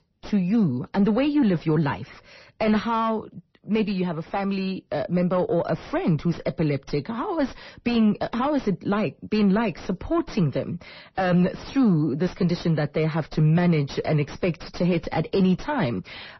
to you and the way you live your life and how? maybe you have a family uh, member or a friend who's epileptic how is being how is it like being like supporting them um through this condition that they have to manage and expect to hit at any time